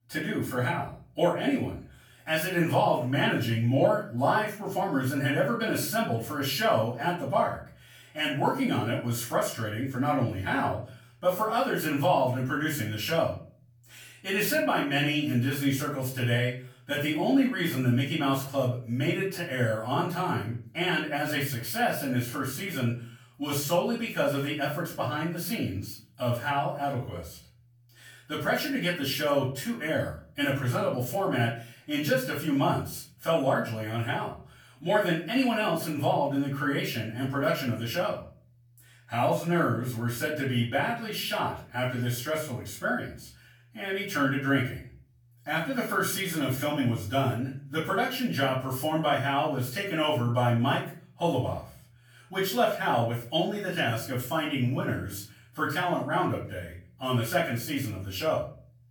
to do for Hal or anyone. As it involved managing more live performers than had ever been assembled for a show at the park. And working on it was frustrating for not only Hal, but for others involved in producing the show. It is said by many in Disney circles today that the only reason the Mickey Mouse Club made it to air on time and as a success in its first season was solely because of the efforts behind the scenes of Hal Adelquist. The pressure to get the show to air in a presentable format in just a few months fell largely on Hal, more than anyone else involved in the creation and production of the show. Hal's nerves were said to be badly shot after this stressful experience, and he turned to drinking. After the first season of filming was done, the production job performed by Hal was taken over by Mike Holoboff, which left Hal with only the task of finding winners for Talent Roundup Day. On the second season of the show,